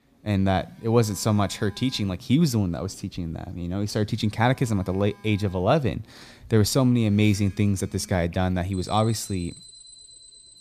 and that it wasn't so much her teaching, like he was the one that was teaching them. You know, he started teaching catechism at the late age of 11. There were so many amazing things that this guy had done that he was obviously.